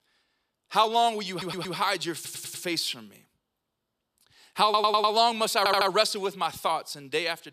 how long will you hide your face from me how long must i wrestle with my thoughts and day after